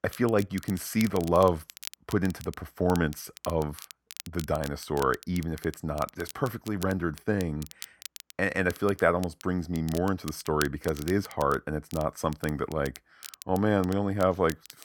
I feel like you can see the love put into the performance of the dinosaur even if it's not this perfectly rendered thing and, and i feel like that almost brings me more into the story because it is hard and it's not something that like oh man we only have like